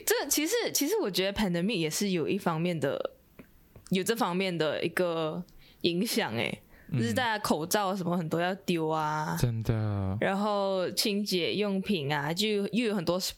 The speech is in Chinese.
这其实其实我觉得 pandemic 也是有一方面的，有这方面的一个影响哎、嗯，就是大家口罩什么很多要丢啊，真的。然后清洁用品啊，就又有很多